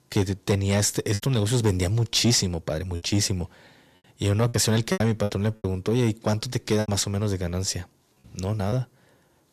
que tenía este, estos negocios vendía muchísimo, padre, muchísimo. Y en una ocasión en el que era mi patrón le preguntó, oye, ¿y cuánto te queda más o menos de ganancia? No, nada.